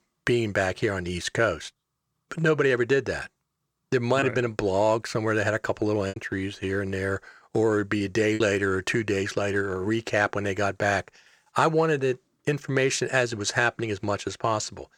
being back here on the East Coast. But nobody ever did that. There might have been a blog somewhere that had a couple little entries here and there, or it'd be a day later or two days later or a recap when they got back. I wanted it information as it was happening as much as possible.